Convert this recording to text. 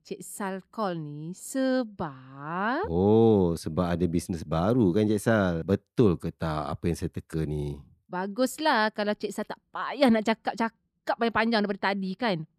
Cik Sal call ni Sebab Oh sebab ada bisnes baru kan Cik Sal Betul ke tak apa yang saya teka ni Baguslah kalau Cik Sal tak payah nak cakap-cakap panjang-panjang daripada tadi kan